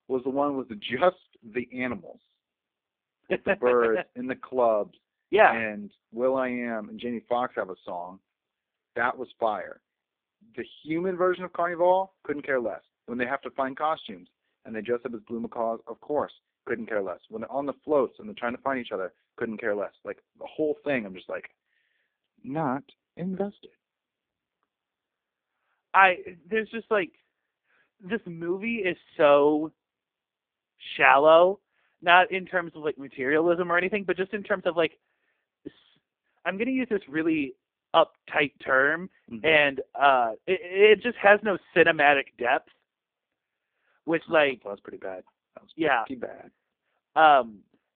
was the one with just the animals with the birds In the clubs yeah and will i am and jamie fox have a song that was fire the human version of carnival couldn't care less when they have to find costumes and they dress up as blue macaws of course couldn't care less when they're on the floats and they're trying to find each other couldn't care less like the whole thing i'm just like not invested i there's just like this movie is so Shallow, not in terms of like materialism or anything, but just in terms of like, s- I'm gonna use this really uptight term, mm-hmm. and uh, it-, it just has no cinematic depth, which, oh, like, that was pretty bad. That was yeah. pretty bad. Um,